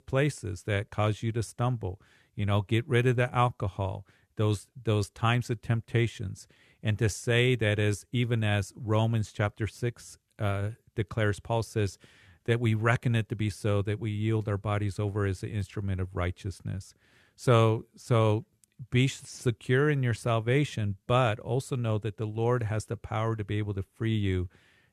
places that cause you to stumble. You know, get rid of the alcohol, those those times of temptations. And to say that as even as Romans chapter six uh, declares, Paul says that we reckon it to be so, that we yield our bodies over as an instrument of righteousness. So so be secure in your salvation but also know that the lord has the power to be able to free you